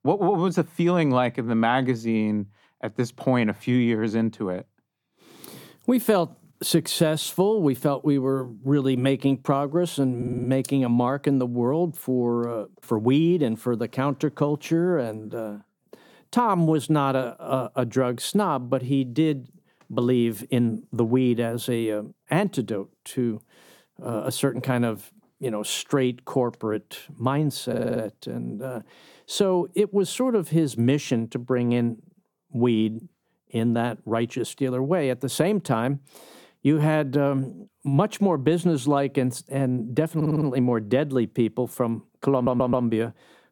what, what was the feeling like in the magazine at this point a few years into it we felt successful. We felt we were really making progress and making a mark in the world for, uh, for weed and for the counterculture. And uh, Tom was not a, a, a drug snob, but he did believe in the weed as a uh, antidote to uh, a certain kind of, you know, straight corporate mindset. And uh, so it was sort of his mission to bring in weed. In that righteous dealer way. At the same time, you had um, much more businesslike and and definitely more deadly people from Colombia,